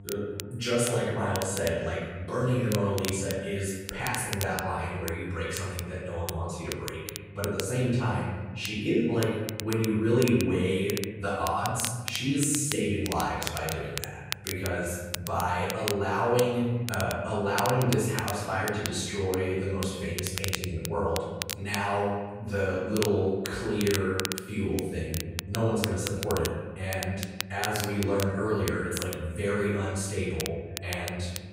just like miles said like burning the mona lisa is passing that line where you break something that no one wants you to break but at the same time she is like when you really weigh the odds she is saving lives by doing that because by allowing uh, allowing this house fire to destroy the most famous painting in the world now the little clear fuel thing no one's going to support it and as we learn earlier it's like very unstable and